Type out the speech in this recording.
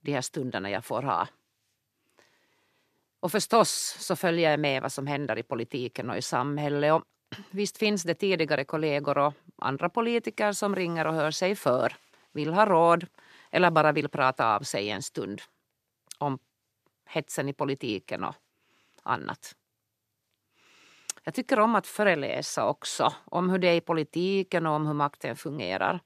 de här stunderna jag får ha. Och förstås så följer jag med vad som händer i politiken och i samhället. Och Visst finns det tidigare kollegor och andra politiker som ringer och hör sig för, vill ha råd eller bara vill prata av sig en stund. Om hetsen i politiken och annat. Jag tycker om att föreläsa också. Om hur det är i politiken och om hur makten fungerar.